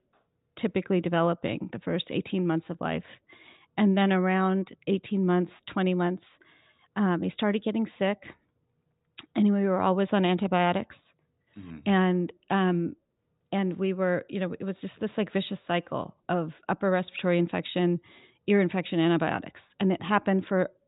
typically developing the first 18 months of life. And then around 18 months, 20 months, um, he started getting sick. And we were always on antibiotics. Mm-hmm. and um, And we were, you know, it was just this like vicious cycle of upper respiratory infection. Ear infection antibiotics, and it happened for